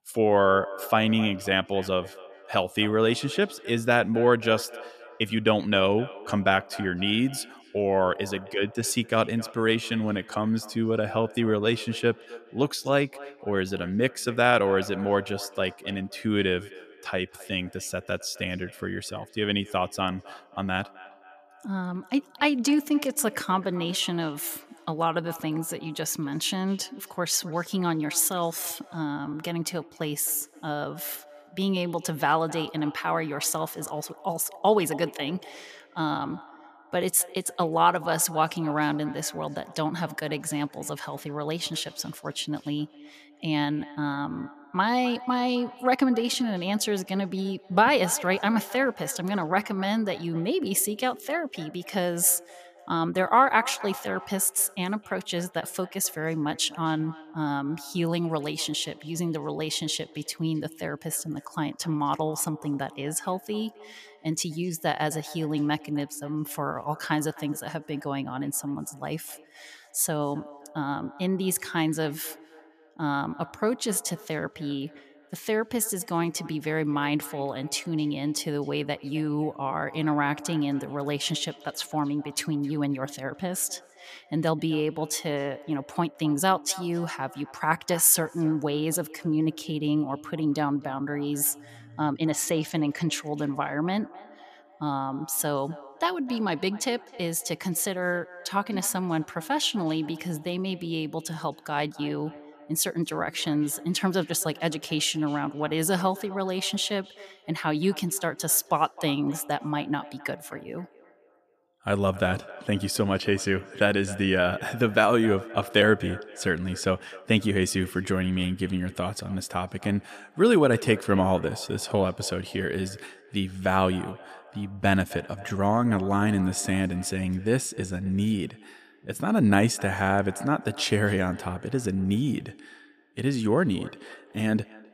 For finding examples of healthy relationships, is that more just? if you don't know come back to your needs or is it good to seek out inspiration when it comes to what a healthy relationship looks like or is it a mix of that or is it more just like an intuitive type thing to set that standard for yourself do you have any thoughts on on that um, I, I do think it's a combination of a lot of the things that you just mentioned of course working on yourself um, getting to a place of being able to validate and empower yourself is also, also always a good thing, um, but it's it's a lot of us walking around in this world that don't have good examples of healthy relationships, unfortunately. And um, my my recommendation and answer is going to be biased, right? I'm a therapist. I'm going to recommend that you maybe seek out therapy because. Um, there are actually therapists and approaches that focus very much on um, healing relationship using the relationship between the therapist and the client to model something that is healthy and to use that as a healing mechanism for all kinds of things that have been going on in someone's life so um, in these kinds of um, approaches to therapy a therapist is going to be very mindful and tuning into the way that you are interacting in the relationship that's forming between you and your therapist. And they'll be able to, you know, point things out to you, have you practice certain ways of communicating or putting down boundaries mm-hmm. um, in a safe and in controlled environment. Um, so that would be my big tip is to consider talking to someone professionally, because they may be able to help guide you in certain directions, in terms of just like education around what is a healthy relationship and how you can start to spot things that might not be good for you. I love that. Thank you so much, Hesu. That is the uh, the value of, of therapy, certainly. So, thank you, Heysu, for joining me and giving your thoughts on this topic. And really, what I take from all this, this whole episode here, is the value, the benefit of drawing a line in the sand and saying, this is a need. It's not a nice to have, it's not the cherry on top, it is a need. It is your need. And